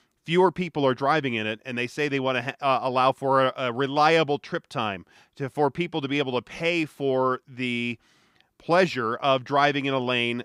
fewer people are driving in it, and they say they want to uh, allow for a, a reliable trip time to, for people to be able to pay for the pleasure of driving in a lane